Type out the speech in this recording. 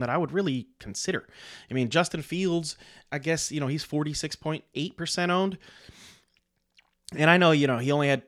that I would really consider. I mean Justin Fields, I guess, you know, he's forty six point eight percent owned. And I know you know he only had